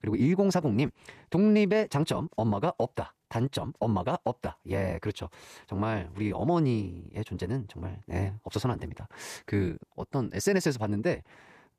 1040님, 독립의 장점, 엄마가 없다. 단점, 엄마가 없다. 예, 그렇죠. 정말 우리 어머니의 존재는 정말, 네, 없어서는 안 됩니다. 그 어떤 SNS에서 봤는데,